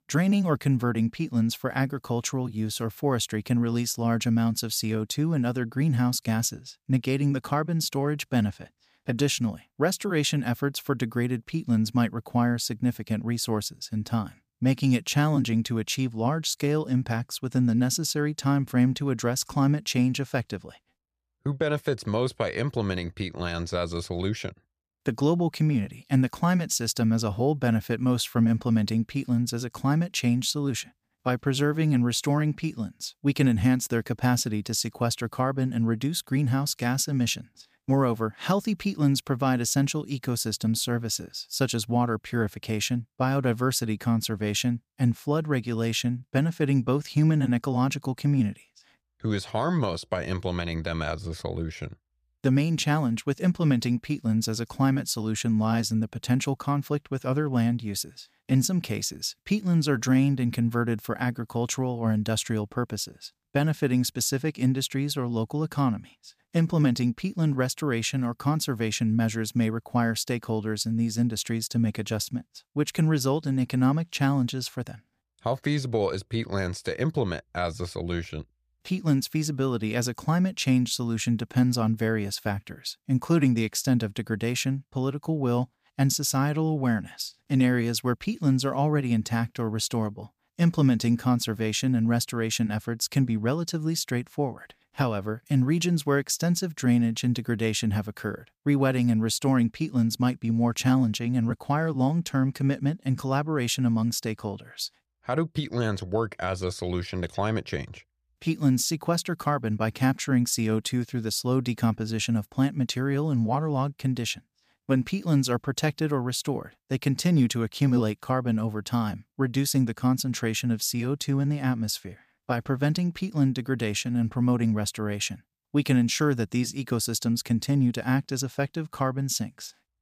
draining or converting peatlands for agricultural use or forestry can release large amounts of CO2 and other greenhouse gases, negating the carbon storage benefit. Additionally, restoration efforts for degraded peatlands might require significant resources and time making it challenging to achieve large-scale impacts within the necessary time frame to address climate change effectively Who benefits most by implementing peatlands as a solution The global community and the climate system as a whole benefit most from implementing peatlands as a climate change solution By preserving and restoring peatlands we can enhance their capacity to sequester carbon and reduce greenhouse gas emissions Moreover, healthy peatlands provide essential ecosystem services, such as water purification, biodiversity conservation, and flood regulation, benefiting both human and ecological communities. Who is harmed most by implementing them as a solution? The main challenge with implementing peatlands as a climate solution lies in the potential conflict with other land uses. In some cases, peatlands are drained and converted for agricultural or industrial purposes. Benefiting specific industries or local economies. Implementing peatland restoration or conservation measures may require stakeholders in these industries to make adjustments, which can result in economic challenges for them. How feasible is peatlands to implement as a solution? Peatlands' feasibility as a climate change solution depends on various factors, including the extent of degradation, political will, and societal awareness. In areas where peatlands are already intact or restorable, Implementing conservation and restoration efforts can be relatively straightforward. However, in regions where extensive drainage and degradation have occurred, rewetting and restoring peatlands might be more challenging and require long-term commitment and collaboration among stakeholders. How do peatlands work as a solution to climate change? Peatlands sequester carbon by capturing CO2 through the slow decomposition of plant material in waterlogged conditions. When peatlands are protected or restored, they continue to accumulate carbon over time, reducing the concentration of CO2 in the atmosphere. By preventing peatland degradation and promoting restoration, we can ensure that these ecosystems continue to act as effective carbon sinks.